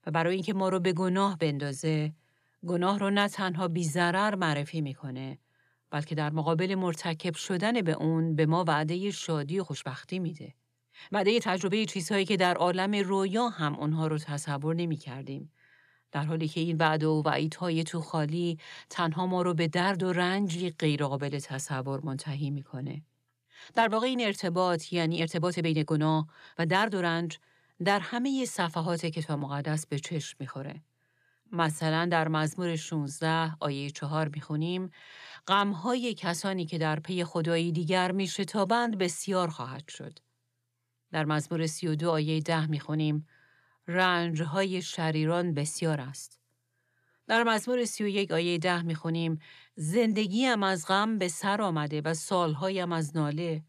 و برای اینکه ما رو به گناه بندازه گناه رو نه تنها بی معرفی میکنه بلکه در مقابل مرتکب شدن به اون به ما وعده شادی و خوشبختی میده وعده تجربه چیزهایی که در عالم رویا هم اونها رو تصور نمیکردیم در حالی که این وعده و وعید های تو خالی تنها ما رو به درد و رنجی غیر قابل تصور منتهی میکنه. در واقع این ارتباط یعنی ارتباط بین گناه و درد و رنج در همه صفحات کتاب مقدس به چشم میخوره. مثلا در مزمور 16 آیه 4 میخونیم غم کسانی که در پی خدایی دیگر میشتابند بسیار خواهد شد. در مزمور 32 آیه 10 میخونیم رنجهای شریران بسیار است در مزمور سی و یک آیه ده می خونیم زندگیم از غم به سر آمده و سالهایم از ناله